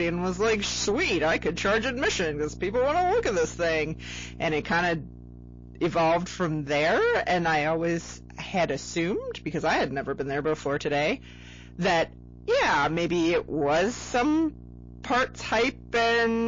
and was like, sweet, I could charge admission because people want to look at this thing. And it kind of evolved from there. And I always had assumed. Because I had never been there before today, that yeah, maybe it was some parts hype and